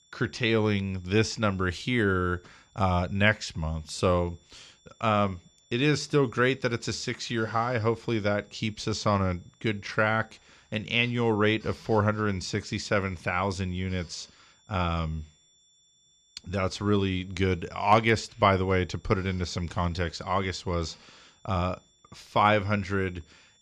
curtailing this number here uh next month so um it is still great that it's a six year high. Hopefully, that keeps us on a good track. An annual rate of 467,000 units. Um, that's really good. August, by the way, to put it into some context, August was uh,